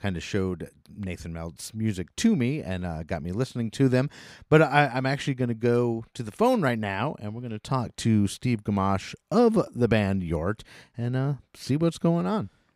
of showed nathan meltz music to me and uh, got me listening to them but I, i'm actually going to go to the phone right now and we're going to talk to steve gamash of the band yort and uh, see what's going on